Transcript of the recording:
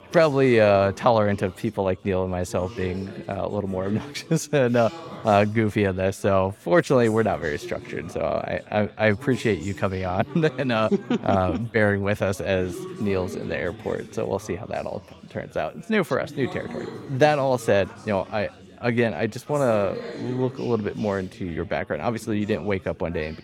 Probably uh, tolerant of people like Neil and myself being uh, a little more obnoxious and uh, uh, goofy on this. So, fortunately, we're not very structured. So, I, I, I appreciate you coming on and uh, uh, bearing with us as Neil's in the airport. So, we'll see how that all turns out. It's new for us, new territory. That all said, you know, I again, I just want to look a little bit more into your background. Obviously, you didn't wake up one day and